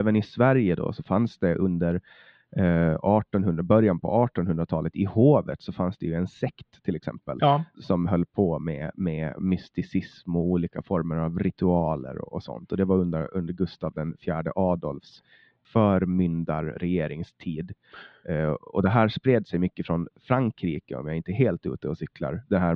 i Sverige då så fanns det under 1800, början på 1800-talet i hovet så fanns det ju en sekt till exempel, ja. som höll på med, med mysticism och olika former av ritualer och, och sånt. Och det var under, under Gustav IV Adolfs förmyndarregeringstid. Mm. Uh, och det här spred sig mycket från Frankrike, om jag inte är helt ute och cyklar, det